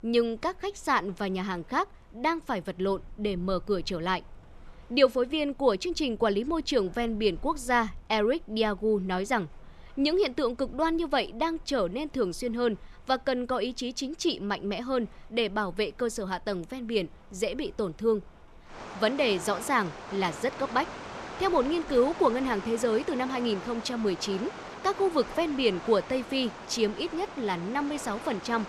nhưng các khách sạn và nhà hàng khác đang phải vật lộn để mở cửa trở lại. Điều phối viên của chương trình quản lý môi trường ven biển quốc gia Eric Diagu nói rằng những hiện tượng cực đoan như vậy đang trở nên thường xuyên hơn và cần có ý chí chính trị mạnh mẽ hơn để bảo vệ cơ sở hạ tầng ven biển dễ bị tổn thương. Vấn đề rõ ràng là rất cấp bách. Theo một nghiên cứu của Ngân hàng Thế giới từ năm 2019, các khu vực ven biển của Tây Phi chiếm ít nhất là